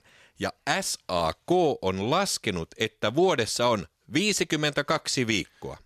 Ja SAK on laskenut, että vuodessa on 52 viikkoa.